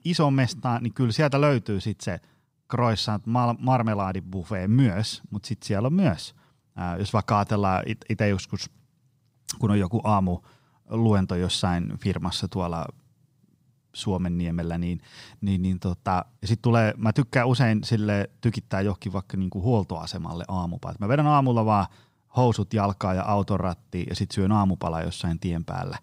niin kyllä sieltä löytyy sitten se Croissant marmeladibuffet myös, mutta sitten siellä on myös, ää, jos vaikka ajatellaan itse joskus, kun on joku aamu luento jossain firmassa tuolla Suomen niemellä, niin, niin, niin tota, sitten tulee, mä tykkään usein sille tykittää johonkin vaikka niinku huoltoasemalle aamupalat. Mä vedän aamulla vaan housut jalkaa ja autoratti ja sitten syön aamupala jossain tien päällä.